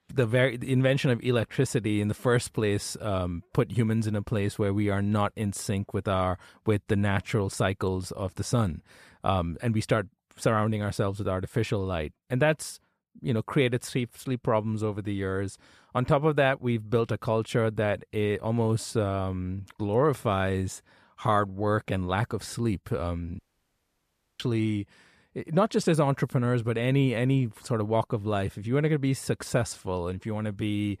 the very the invention of electricity in the first place um, put humans in a place where we are not in sync with our with the natural cycles of the sun, um, and we start surrounding ourselves with artificial light, and that's you know created sleep, sleep problems over the years. On top of that, we've built a culture that it almost um, glorifies hard work and lack of sleep, um, especially not just as entrepreneurs but any any sort of walk of life if you want to be successful and if you want to be